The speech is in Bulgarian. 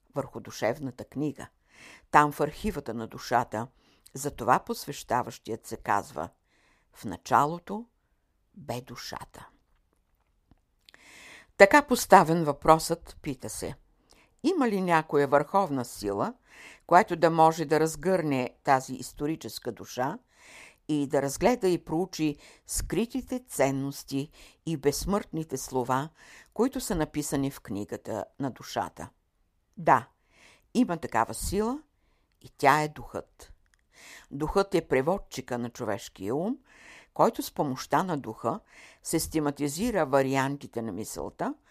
върху душевната книга. Там в архивата на душата, за това посвещаващият се казва «В началото бе душата». Така поставен въпросът пита се – има ли някоя върховна сила, която да може да разгърне тази историческа душа и да разгледа и проучи скритите ценности и безсмъртните слова, които са написани в книгата на душата? Да, има такава сила и тя е Духът. Духът е преводчика на човешкия ум, който с помощта на Духа систематизира вариантите на мисълта